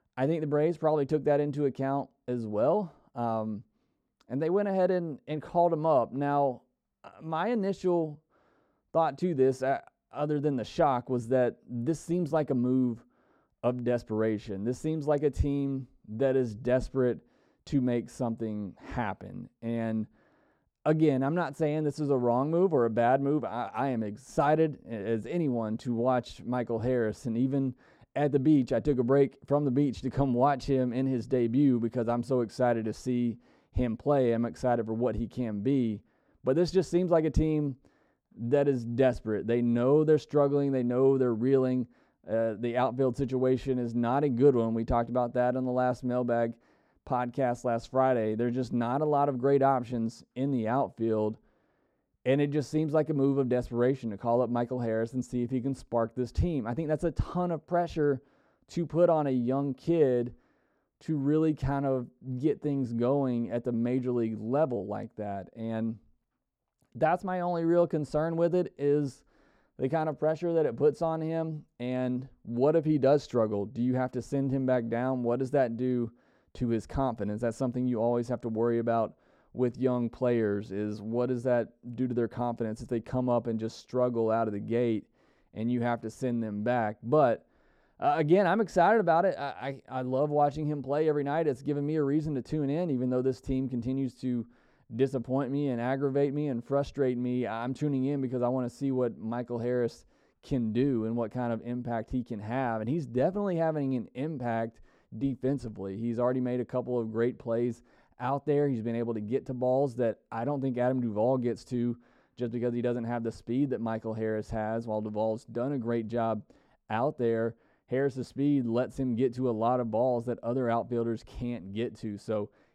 I think the Braves probably took that into account as well. Um, and they went ahead and, and called him up. Now, my initial thought to this, uh, other than the shock, was that this seems like a move of desperation. This seems like a team that is desperate to make something happen. And. Again, I'm not saying this is a wrong move or a bad move. I, I am excited as anyone to watch Michael Harris. And even at the beach, I took a break from the beach to come watch him in his debut because I'm so excited to see him play. I'm excited for what he can be. But this just seems like a team that is desperate. They know they're struggling, they know they're reeling. Uh, the outfield situation is not a good one. We talked about that in the last mailbag podcast last Friday, there's just not a lot of great options in the outfield. And it just seems like a move of desperation to call up Michael Harris and see if he can spark this team. I think that's a ton of pressure to put on a young kid to really kind of get things going at the major league level like that. And that's my only real concern with it is the kind of pressure that it puts on him. And what if he does struggle? Do you have to send him back down? What does that do? to his confidence that's something you always have to worry about with young players is what does that do to their confidence if they come up and just struggle out of the gate and you have to send them back but uh, again i'm excited about it I, I, I love watching him play every night it's given me a reason to tune in even though this team continues to disappoint me and aggravate me and frustrate me i'm tuning in because i want to see what michael harris can do and what kind of impact he can have. And he's definitely having an impact defensively. He's already made a couple of great plays out there. He's been able to get to balls that I don't think Adam Duvall gets to just because he doesn't have the speed that Michael Harris has. While Duval's done a great job out there, Harris's speed lets him get to a lot of balls that other outfielders can't get to. So